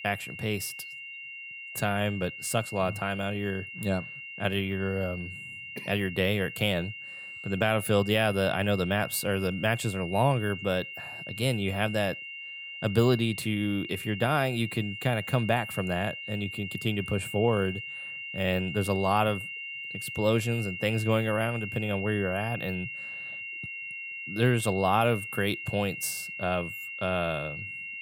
action paced time but sucks a lot of time out of your yeah out of your um at your day or it can. but in the battlefield, yeah the I know the maps are the matches are longer but again you have that ability to if you're dying, you can kind of come back from that and you can continue to push forward and there's a lot of explosions and things going around depending on where you're at and there's a lot of great points of uh,